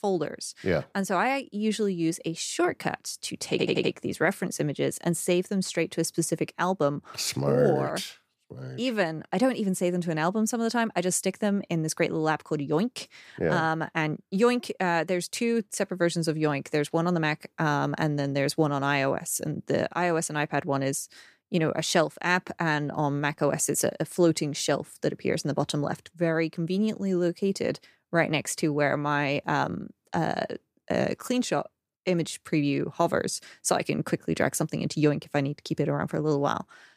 Yeah. And so I usually use a shortcut to take these reference images and save them straight to a specific album. Smart. Or- Right. even i don't even say them to an album some of the time i just stick them in this great little app called yoink yeah. um, and yoink uh, there's two separate versions of yoink there's one on the mac um, and then there's one on ios and the ios and ipad one is you know a shelf app and on mac os it's a, a floating shelf that appears in the bottom left very conveniently located right next to where my um, uh, uh clean shot image preview hovers so i can quickly drag something into yoink if i need to keep it around for a little while